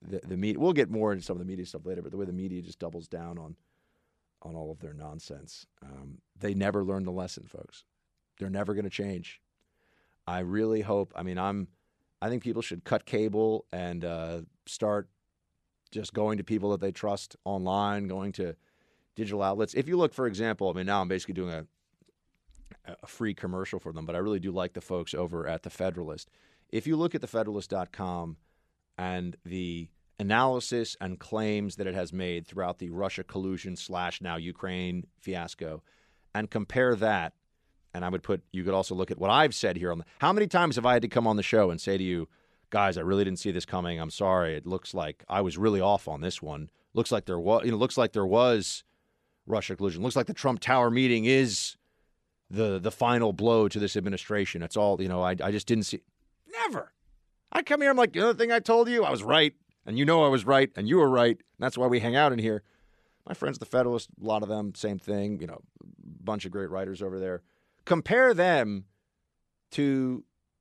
the media. We'll get more into some of the media stuff later, but the way the media just doubles down on on all of their nonsense. Um, they never learn the lesson, folks. They're never going to change. I really hope. I mean, I'm. I think people should cut cable and uh, start just going to people that they trust online going to digital outlets if you look for example i mean now i'm basically doing a, a free commercial for them but i really do like the folks over at the federalist if you look at the federalist.com and the analysis and claims that it has made throughout the russia collusion slash now ukraine fiasco and compare that and i would put you could also look at what i've said here on the, how many times have i had to come on the show and say to you Guys, I really didn't see this coming. I'm sorry. It looks like I was really off on this one. Looks like there was, you know, looks like there was Russia collusion. Looks like the Trump Tower meeting is the the final blow to this administration. It's all, you know, I I just didn't see. Never. I come here. I'm like the other thing I told you. I was right, and you know I was right, and you were right, and that's why we hang out in here. My friends, at the Federalist, a lot of them, same thing. You know, a bunch of great writers over there. Compare them to.